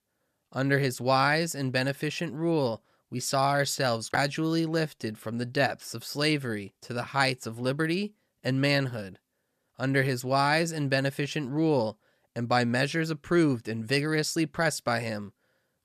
under his wise and beneficent rule we saw ourselves gradually lifted from the depths of slavery to the heights of liberty and manhood, under his wise and beneficent rule and by measures approved and vigorously pressed by him,